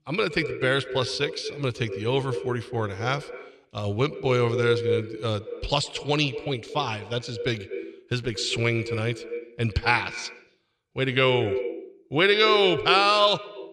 I'm I'm going to take the Bears plus six. I'm going to take the over forty four and a half. Uh, Wimp boy over there is going to uh, plus twenty point five. That's his big his big swing tonight. And pass. Way to go! Way to go, pal!